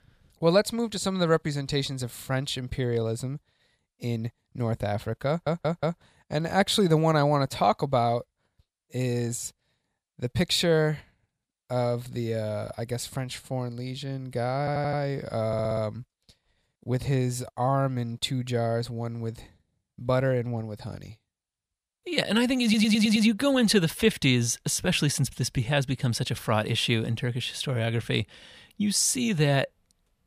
Well, let's move to some of the representations of French imperialism in North Africa. And actually, the one I want to talk about is the picture of the, uh, I guess, French Foreign Legion guy. Um, with his arm in two jars one with butter and one with honey. yeah and i think as you go into the fifties especially since this be- has become such a fraught issue in turkish historiography you see that